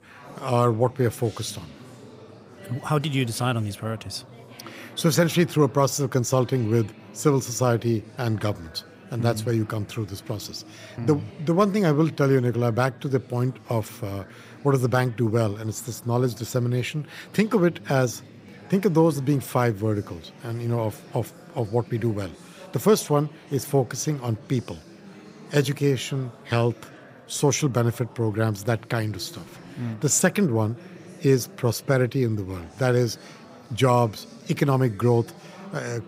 are what we are focused on. And how did you decide on these priorities? So essentially through a process of consulting with civil society and governments, and mm-hmm. that's where you come through this process. Mm-hmm. The the one thing I will tell you, Nicola, back to the point of uh, what does the bank do well, and it's this knowledge dissemination. Think of it as. Think of those as being five verticals, and you know of, of, of what we do well. The first one is focusing on people, education, health, social benefit programs, that kind of stuff. Mm. The second one is prosperity in the world. That is jobs, economic growth, uh,